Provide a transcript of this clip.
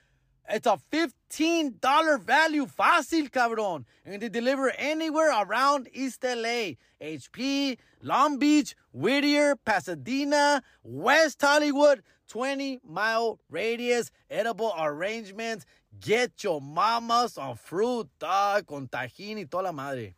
It's a $15 value, facile cabrón. And they deliver anywhere around East L.A. HP, Long Beach, Whittier, Pasadena, West Hollywood, 20-mile radius, edible arrangements. Get your mamas on fruit, dog, con tajín y toda la madre.